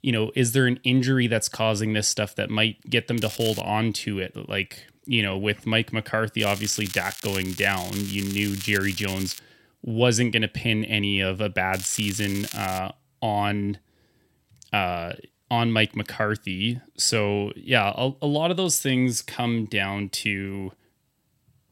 you know, is there an injury that's causing this stuff that might get them to hold on to it? Like, you know, with Mike McCarthy, obviously Dak going down, you knew Jerry Jones wasn't going to pin any of a bad season uh on uh on Mike McCarthy. So, yeah, a, a lot of those things come down to